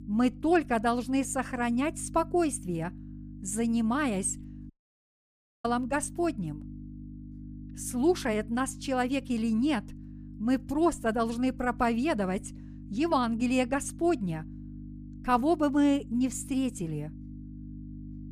Мы только должны сохранять спокойствие занимаясь делом Господним. Слушает нас человек или нет, мы просто должны проповедовать Евангелие Господне, кого бы мы ни не встретили.